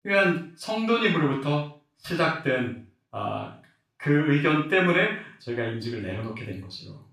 그냥 성도님으로부터 시작된 어, 그 의견 때문에 저희가 임직을 내려놓게 된 거죠